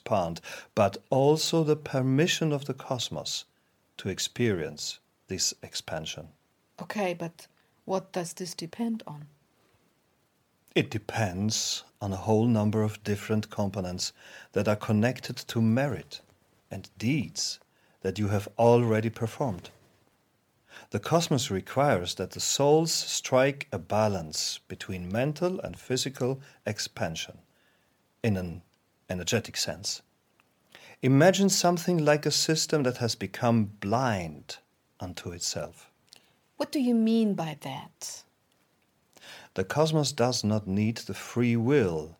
but also the permission of the cosmos to experience this expansion. Okay, but what does this depend on? It depends on a whole number of different components that are connected to merit and deeds that you have already performed. The cosmos requires that the souls strike a balance between mental and physical expansion in an energetic sense. Imagine something like a system that has become blind unto itself. What do you mean by that? The cosmos does not need the free will